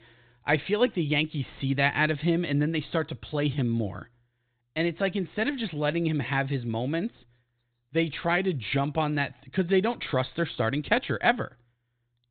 I feel like the Yankees see that out of him and then they start to play him more. And it's like instead of just letting him have his moments, they try to jump on that because th- they don't trust their starting catcher ever.